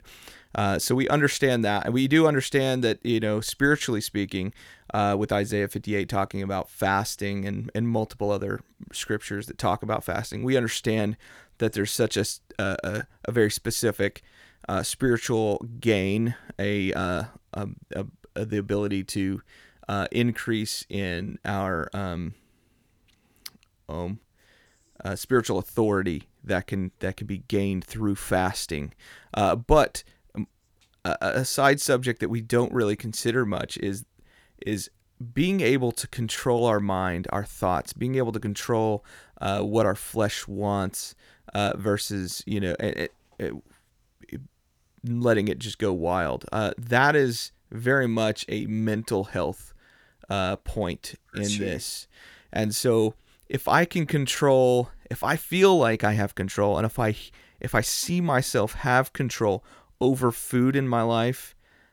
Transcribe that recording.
uh, so we understand that, and we do understand that, you know, spiritually speaking, uh, with Isaiah 58 talking about fasting and and multiple other scriptures that talk about fasting, we understand that there's such a a, a very specific uh, spiritual gain a uh a, a the ability to uh, increase in our um, um uh, spiritual authority that can that can be gained through fasting, uh, but a, a side subject that we don't really consider much is is being able to control our mind, our thoughts, being able to control uh, what our flesh wants uh, versus you know it, it, it, letting it just go wild. Uh, that is very much a mental health uh, point in this and so if i can control if i feel like i have control and if i if i see myself have control over food in my life